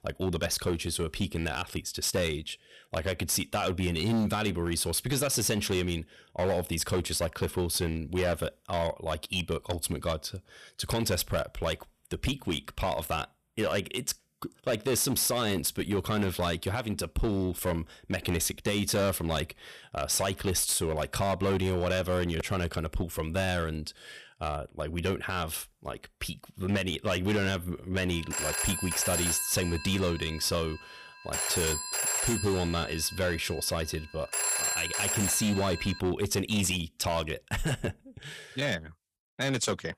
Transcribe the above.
like all the best coaches who are peaking their athletes to stage. Like I could see that would be an invaluable resource because that's essentially, I mean, a lot of these coaches like Cliff Wilson, we have at our like ebook ultimate guide to, to contest prep, like the peak week part of that. Like it's like, there's some science, but you're kind of like, you're having to pull from mechanistic data from like uh, cyclists who are like carb loading or whatever. And you're trying to kind of pull from there. And, uh, like we don't have like peak many like we don't have many like peak week studies. Same with deloading. So, like to poo poo on that is very short sighted. But I I can see why people. It's an easy target. yeah, and it's okay.